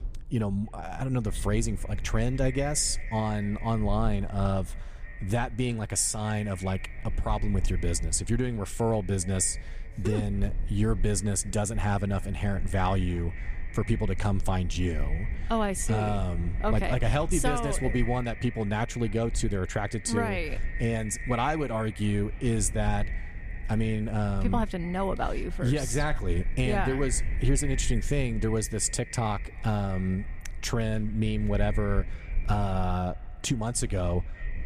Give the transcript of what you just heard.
you know i don't know the phrasing like trend i guess on online of that being like a sign of like a problem with your business if you're doing referral business then your business doesn't have enough inherent value for people to come find you. Oh, I see. Um, okay. like, like a healthy so, business will be one that people naturally go to, they're attracted to. Right. And what I would argue is that, I mean, um, people have to know about you first. Yeah, exactly. And yeah. there was, here's an interesting thing there was this TikTok um, trend, meme, whatever, uh, two months ago.